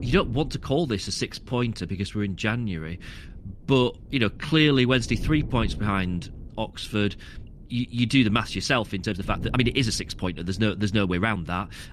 you don't want to call this a six pointer because we're in january but you know clearly wednesday three points behind oxford you, you do the math yourself in terms of the fact that i mean it is a six pointer there's no there's no way around that